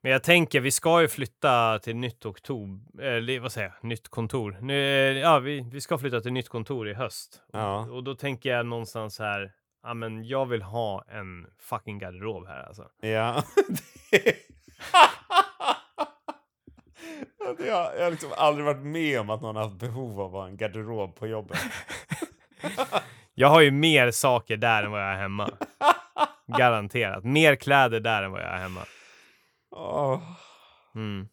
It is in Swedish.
Men jag tänker, vi ska ju flytta till nytt oktober... Eller vad säger jag? Nytt kontor. Nu, ja, vi, vi ska flytta till nytt kontor i höst. Ja. Och då tänker jag någonstans här... Amen, jag vill ha en fucking garderob här alltså. Ja. jag har liksom aldrig varit med om att någon har haft behov av att en garderob på jobbet. jag har ju mer saker där än vad jag är hemma. Garanterat. Mer kläder där än vad jag har hemma. Oh.